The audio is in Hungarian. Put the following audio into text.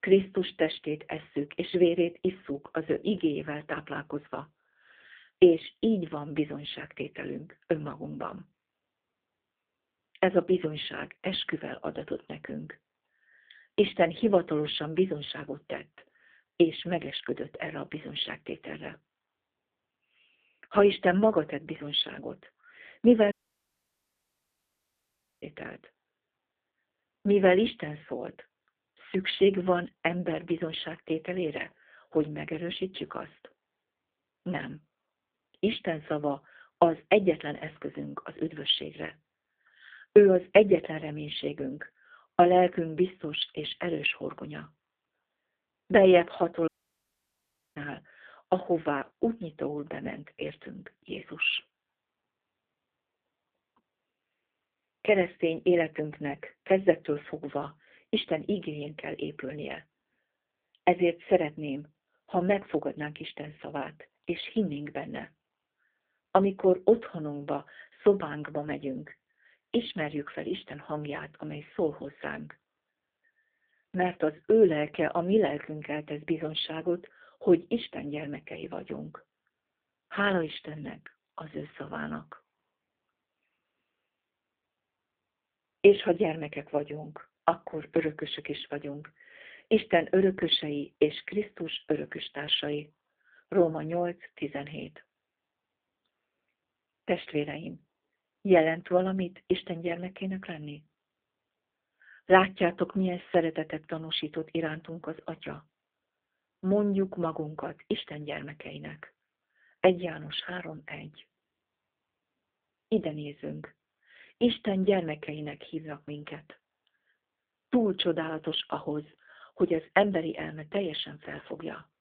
Krisztus testét esszük és vérét isszuk az ő igével táplálkozva. És így van bizonyságtételünk önmagunkban. Ez a bizonyság esküvel adatott nekünk. Isten hivatalosan bizonyságot tett, és megesködött erre a bizonyságtételre. Ha Isten maga tett bizonyságot, mivel bizonyságtételt. Mivel Isten szólt, szükség van ember bizonyságtételére, hogy megerősítsük azt? Nem. Isten szava az egyetlen eszközünk az üdvösségre. Ő az egyetlen reménységünk, a lelkünk biztos és erős horgonya. Beljebb hatol kárpitnál, ahová útnyitóul bement értünk Jézus. Keresztény életünknek kezdettől fogva Isten igényén kell épülnie. Ezért szeretném, ha megfogadnánk Isten szavát, és hinnénk benne. Amikor otthonunkba, szobánkba megyünk, ismerjük fel Isten hangját, amely szól hozzánk. Mert az ő lelke, a mi lelkünk eltesz bizonyságot, hogy Isten gyermekei vagyunk. Hála Istennek az ő szavának. És ha gyermekek vagyunk, akkor örökösök is vagyunk. Isten örökösei és Krisztus örököstársai. Róma 8:17. Testvéreim, jelent valamit Isten gyermekének lenni? Látjátok, milyen szeretetet tanúsított irántunk az Atya! Mondjuk magunkat Isten gyermekeinek. 1 János 3:1. Ide nézzünk. Isten gyermekeinek hívnak minket. Túl csodálatos ahhoz, hogy az emberi elme teljesen felfogja.